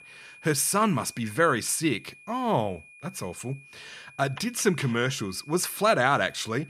Her son must be very sick. Oh, that's awful. I did some commercials. Was flat out, actually.